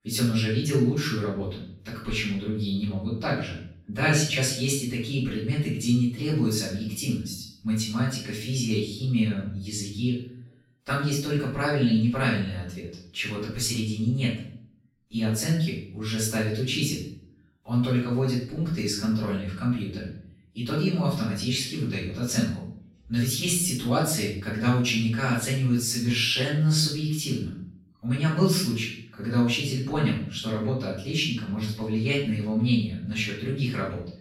ведь он уже видел лучшую работу, так почему другие не могут так же. Да, сейчас есть и такие предметы, где не требуется объективность. Математика, физия, химия, языки. Там есть только правильный и неправильный ответ. Чего-то посередине нет. И оценки уже ставит учитель. Он только вводит пункты из контрольной в компьютер. И тот ему автоматически выдает оценку. Но ведь есть ситуации, когда ученика оценивают совершенно субъективно. У меня был случай, когда учитель понял, что работа отличника может повлиять на его мнение насчет других работ.